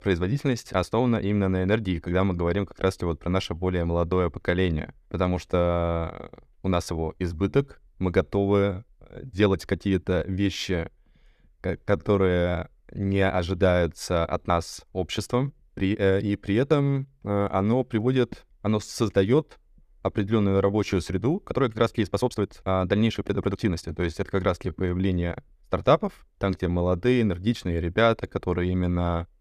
основана именно на энергии, когда мы говорим как раз вот про наше более молодое поколение, потому что у нас его избыток, мы готовы делать какие-то вещи, которые не ожидаются от нас обществом, и при этом оно приводит, оно создает определенную рабочую среду, которая как раз и способствует а, дальнейшей продуктивности. То есть это как раз и появление стартапов, там, где молодые, энергичные ребята, которые именно